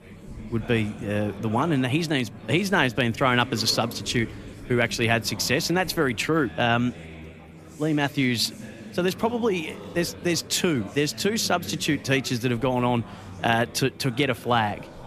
would be uh, the one, and his name's his name's been thrown up as a substitute who actually had success, and that's very true. Um, Lee Matthews so there's probably there's there's two there's two substitute teachers that have gone on uh, to to get a flag